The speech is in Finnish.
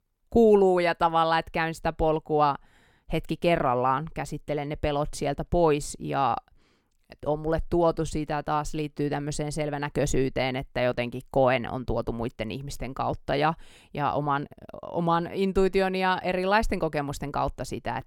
kuuluu ja tavallaan, että käyn sitä polkua hetki kerrallaan, käsittelen ne pelot sieltä pois ja että on mulle tuotu sitä taas liittyy tämmöiseen selvänäköisyyteen, että jotenkin koen on tuotu muiden ihmisten kautta ja, ja, oman, oman intuition ja erilaisten kokemusten kautta sitä,